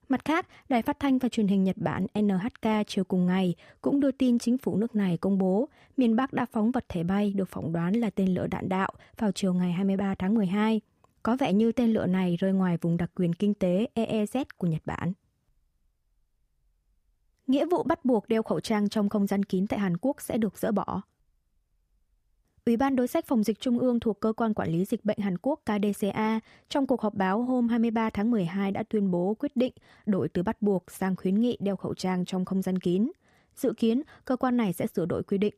Mặt khác, Đài Phát Thanh và Truyền hình Nhật Bản NHK chiều cùng ngày cũng đưa tin chính phủ nước này công bố miền Bắc đã phóng vật thể bay được phỏng đoán là tên lửa đạn đạo vào chiều ngày 23 tháng 12. Có vẻ như tên lửa này rơi ngoài vùng đặc quyền kinh tế EEZ của Nhật Bản. Nghĩa vụ bắt buộc đeo khẩu trang trong không gian kín tại Hàn Quốc sẽ được dỡ bỏ. Ủy ban đối sách phòng dịch trung ương thuộc Cơ quan Quản lý Dịch bệnh Hàn Quốc KDCA trong cuộc họp báo hôm 23 tháng 12 đã tuyên bố quyết định đổi từ bắt buộc sang khuyến nghị đeo khẩu trang trong không gian kín. Dự kiến, cơ quan này sẽ sửa đổi quy định